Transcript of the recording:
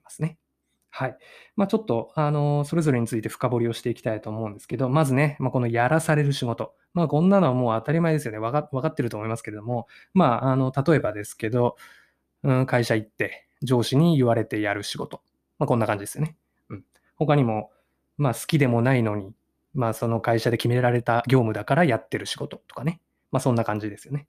ますね。はい。まあちょっと、あのー、それぞれについて深掘りをしていきたいと思うんですけど、まずね、まあ、このやらされる仕事。まあこんなのはもう当たり前ですよね。わか,かってると思いますけれども、まあ、あの、例えばですけど、うん、会社行って上司に言われてやる仕事。まあこんな感じですよね、うん。他にも、まあ好きでもないのに、まあその会社で決められた業務だからやってる仕事とかね。まあそんな感じですよね